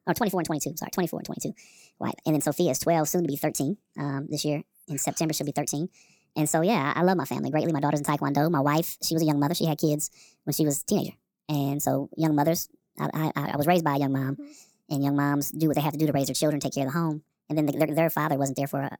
or 24 and 22, sorry, 24 and 22. White. And then Sophia is 12, soon to be 13 um, this year. In September, she'll be 13. And so, yeah, I, I love my family greatly. My daughter's in Taekwondo. My wife, she was a young mother. She had kids when she was a teenager. And so young mothers, I, I, I was raised by a young mom. Mm-hmm. And young moms do what they have to do to raise their children, take care of the home. And then the, their, their father wasn't there for a,